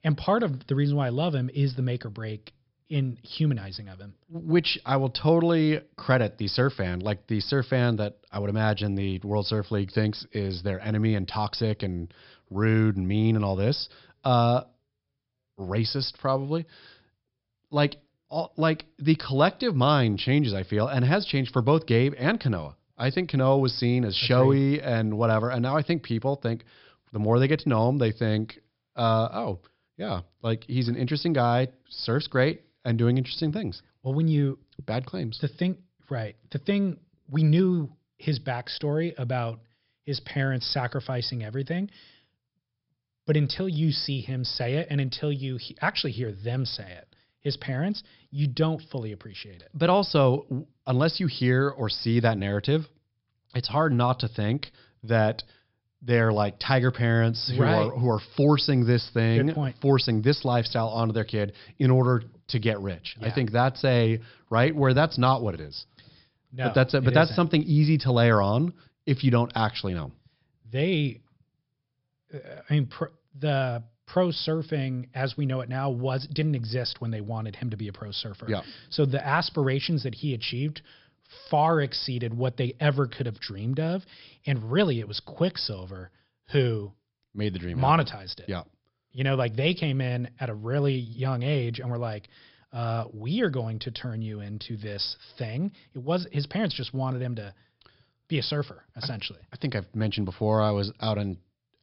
And part of the reason why I love him is the make or break in humanizing of him. Which I will totally credit the Surf fan. Like the Surf fan that I would imagine the World Surf League thinks is their enemy and toxic and rude and mean and all this. Uh racist probably. Like all like the collective mind changes, I feel, and has changed for both Gabe and Kanoa. I think Kanoa was seen as okay. showy and whatever. And now I think people think the more they get to know him, they think, uh oh, yeah, like he's an interesting guy, surfs great. And doing interesting things. Well, when you bad claims the thing, right? The thing we knew his backstory about his parents sacrificing everything, but until you see him say it, and until you he, actually hear them say it, his parents, you don't fully appreciate it. But also, unless you hear or see that narrative, it's hard not to think that they're like tiger parents right. who are who are forcing this thing, forcing this lifestyle onto their kid in order. To get rich, yeah. I think that's a right where that's not what it is. No, that's it. But that's, a, but it that's something easy to layer on if you don't actually know. They, uh, I mean, pro, the pro surfing as we know it now was didn't exist when they wanted him to be a pro surfer. Yeah. So the aspirations that he achieved far exceeded what they ever could have dreamed of, and really, it was Quicksilver who made the dream monetized up. it. Yeah. You know, like they came in at a really young age and were like, uh, we are going to turn you into this thing. It was, his parents just wanted him to be a surfer essentially. I, I think I've mentioned before I was out in,